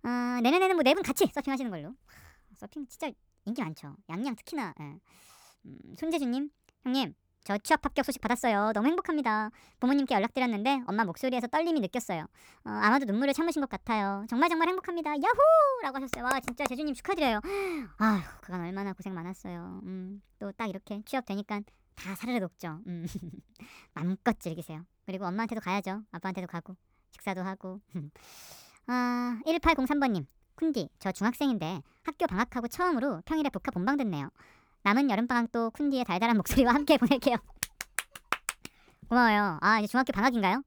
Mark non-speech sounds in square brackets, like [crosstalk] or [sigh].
어, 내년에는 뭐네분 같이 서핑 하시는 걸로. 하, 서핑 진짜 인기 많죠. 양양 특히나. 음, 손재주님, 형님, 저 취업 합격 소식 받았어요. 너무 행복합니다. 부모님께 연락드렸는데 엄마 목소리에서 떨림이 느꼈어요. 어, 아마도 눈물을 참으신 것 같아요. 정말 정말 행복합니다. 야호! 라고 하셨어요. 와 진짜 재주님 축하드려요. 아휴 그간 얼마나 고생 많았어요. 음또딱 이렇게 취업되니깐 다 사르르 녹죠. 음 맘껏 [laughs] 즐기세요. 그리고 엄마한테도 가야죠. 아빠한테도 가고 식사도 하고. [laughs] 아 1803번 님 쿤디 저 중학생인데 학교 방학하고 처음으로 평일에 북카 본방 됐네요. 남은 여름방학 도 쿤디의 달달한 목소리와 함께 보낼게요. [laughs] 고마워요. 아 이제 중학교 방학인가요?